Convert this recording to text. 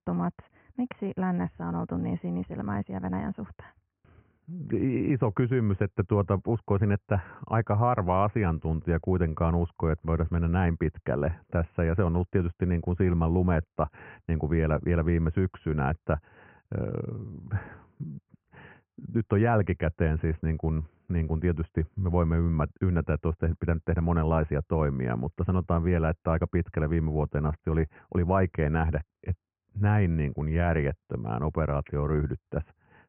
Miksi lännessä on oltu niin sinisilmäisiä Venäjän suhteen? Iso kysymys, että tuota, uskoisin, että aika harva asiantuntija kuitenkaan uskoi, että voidaan mennä näin pitkälle tässä. Ja se on ollut tietysti niin kuin silmän lumetta niin kuin vielä, vielä, viime syksynä, että... Öö, nyt on jälkikäteen siis niin kuin, niin kuin, tietysti me voimme ymmärtää, että olisi pitänyt tehdä monenlaisia toimia, mutta sanotaan vielä, että aika pitkälle viime vuoteen asti oli, oli vaikea nähdä, että näin niin kuin järjettömään operaatioon